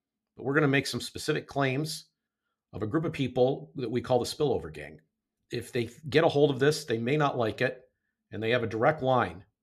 But we're going to make some specific claims of a group of people that we call the Spillover Gang if they get a hold of this they may not like it and they have a direct line